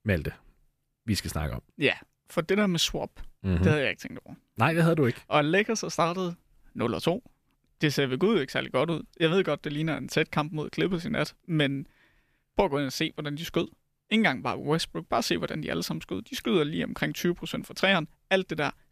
Malte, vi skal snakke om. Ja, for det der med swap, mm-hmm. det havde jeg ikke tænkt over. Nej, det havde du ikke. Og Lakers har startet 0-2. Det ser ved gud ikke særlig godt ud. Jeg ved godt, det ligner en tæt kamp mod Clippers i nat. Men prøv at gå ind og se, hvordan de skød. Ingen gang bare Westbrook. Bare se, hvordan de alle sammen skød. De skyder lige omkring 20 procent for træerne. Alt det der.